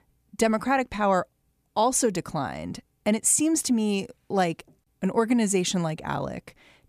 democratic power also declined and it seems to me like an organization like Alec